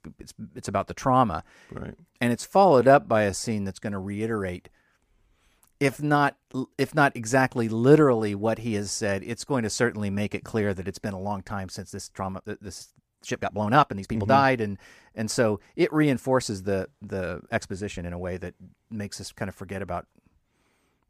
it's it's about the trauma, right. And it's followed up by a scene that's going to reiterate, if not if not exactly literally what he has said, it's going to certainly make it clear that it's been a long time since this trauma, this ship got blown up and these people mm-hmm. died, and and so it reinforces the the exposition in a way that makes us kind of forget about."